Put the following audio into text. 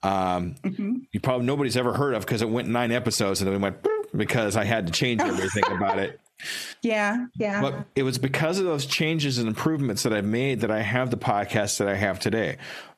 Um, mm-hmm. You probably nobody's ever heard of because it went nine episodes and then we went because I had to change everything about it yeah yeah but it was because of those changes and improvements that i've made that i have the podcast that i have today